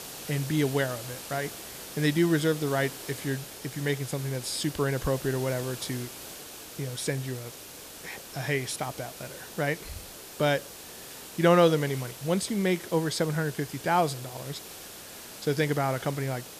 and be aware of it, right? And they do reserve the right if you're if you're making something that's super inappropriate or whatever to you know send you a a, a hey stop that letter, right? But you don't owe them any money once you make over seven hundred fifty thousand dollars. So think about a company like